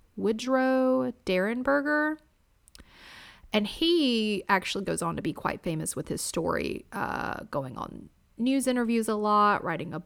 Woodrow Derenberger, and he actually goes on to be quite famous with his story, uh, going on news interviews a lot, writing a